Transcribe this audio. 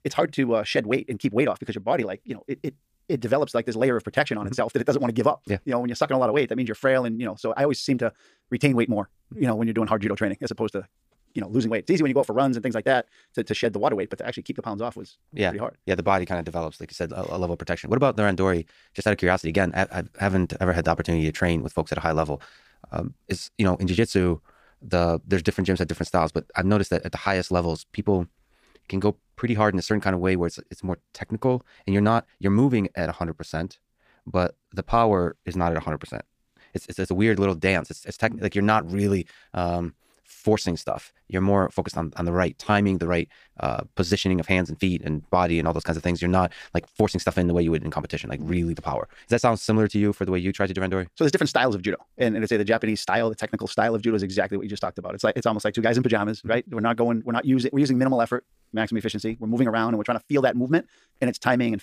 it's hard to, uh, shed weight and keep weight off because your body, like, you know, it, it, it develops like this layer of protection on mm-hmm. itself that it doesn't want to give up. Yeah. You know, when you're sucking a lot of weight, that means you're frail. And, you know, so I always seem to retain weight more, mm-hmm. you know, when you're doing hard Judo training as opposed to you know losing weight it's easy when you go out for runs and things like that to, to shed the water weight but to actually keep the pounds off was yeah pretty hard yeah the body kind of develops like you said a, a level of protection what about the randori just out of curiosity again I, I haven't ever had the opportunity to train with folks at a high level um, is you know in jiu jitsu the there's different gyms at different styles but i've noticed that at the highest levels people can go pretty hard in a certain kind of way where it's it's more technical and you're not you're moving at hundred percent but the power is not at hundred percent. It's, it's it's a weird little dance it's it's tech mm-hmm. like you're not really um, forcing stuff. you're more focused on on the right timing the right. Uh, positioning of hands and feet and body and all those kinds of things. You're not like forcing stuff in the way you would in competition. Like really, the power. Does that sound similar to you for the way you try to do randori? So there's different styles of judo, and I'd say uh, the Japanese style, the technical style of judo, is exactly what you just talked about. It's like it's almost like two guys in pajamas, mm-hmm. right? We're not going. We're not using. We're using minimal effort, maximum efficiency. We're moving around, and we're trying to feel that movement. And it's timing and